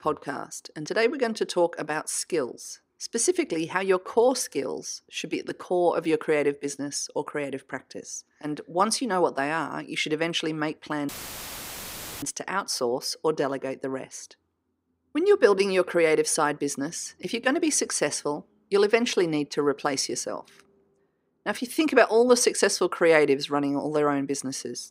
and today we're going to talk about skills, specifically how your core skills should be at the core of your creative business or creative practice. And once you know what they are, you should eventually make plans to outsource or delegate the rest. When you're building your creative side business, if you're going to be successful, you'll eventually need to replace yourself. Now, if you think about all the successful creatives running all their own businesses,